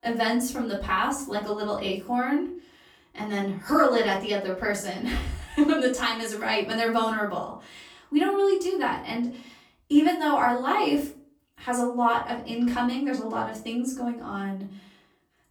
events from the past like a little acorn and then hurl it at the other person when the time is right when they're vulnerable we don't really do that and even though our life has a lot of incoming there's a lot of things going on